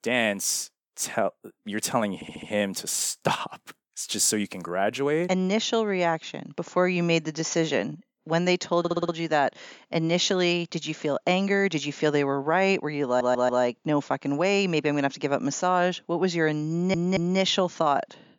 dance. Tell you're telling him to stop. It's just so you can graduate. Initial reaction before you made the decision. When they told you that initially, did you feel anger? Did you feel they were right? Were you like, no fucking way. Maybe I'm going to have to give up massage. What was your initial thought